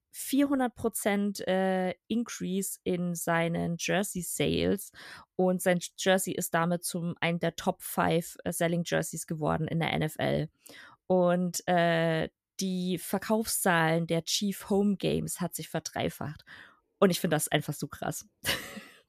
400% äh, Increase in seinen Jersey-Sales und sein Jersey ist damit zum einen der Top-5-Selling-Jerseys geworden in der NFL. Und äh, die Verkaufszahlen der Chief Home Games hat sich verdreifacht. Und ich finde das einfach so krass.